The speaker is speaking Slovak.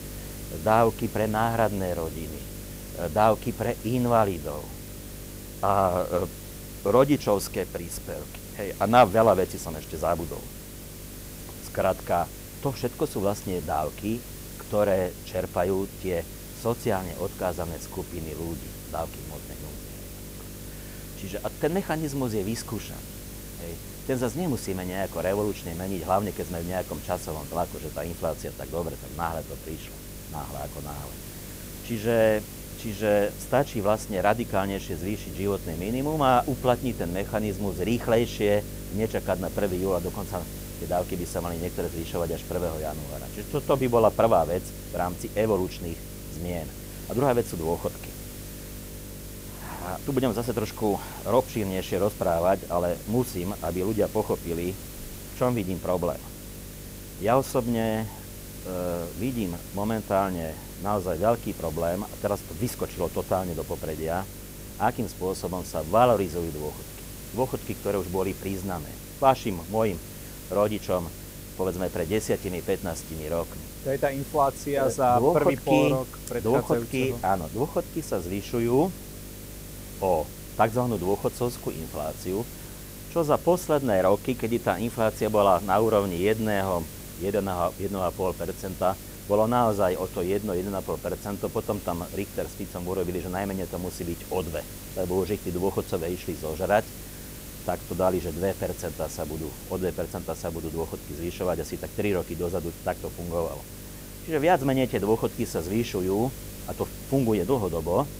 dávky pre náhradné rodiny, dávky pre invalidov a rodičovské príspevky. Hej, a na veľa vecí som ešte zabudol. Skrátka, to všetko sú vlastne dávky, ktoré čerpajú tie sociálne odkázané skupiny ľudí. Dávky hmotnej núdzi, hej, napríklad. Čiže a ten mechanizmus je vyskúšaný. Hej. Ten zase nemusíme nejako revolučne meniť, hlavne keď sme v nejakom časovom tlaku, že tá inflácia tak dobre, tak náhle to prišlo. Náhle ako náhle. Čiže, čiže, stačí vlastne radikálnejšie zvýšiť životné minimum a uplatniť ten mechanizmus rýchlejšie, nečakať na 1. júla, dokonca Tie dávky by sa mali niektoré zvyšovať až 1. januára. Čiže toto to by bola prvá vec v rámci evolučných zmien. A druhá vec sú dôchodky. A tu budem zase trošku opširnejšie rozprávať, ale musím, aby ľudia pochopili, v čom vidím problém. Ja osobne e, vidím momentálne naozaj veľký problém a teraz to vyskočilo totálne do popredia, akým spôsobom sa valorizujú dôchodky. Dôchodky, ktoré už boli priznané vašim, môjim rodičom, povedzme, pred 10-15 rokmi. To je tá inflácia Pre, za dôchodky, prvý pol rok predchádzajúceho. Dôchodky, áno, dôchodky sa zvyšujú o takzvanú dôchodcovskú infláciu, čo za posledné roky, kedy tá inflácia bola na úrovni 1, 1, 1,5%, bolo naozaj o to 1, 1,5%, potom tam Richter s Ficom urobili, že najmenej to musí byť o dve, lebo už ich tí dôchodcovia išli zožrať tak to dali, že 2 sa budú, o 2 sa budú dôchodky zvyšovať. Asi tak 3 roky dozadu takto fungovalo. Čiže viac menej tie dôchodky sa zvyšujú, a to funguje dlhodobo,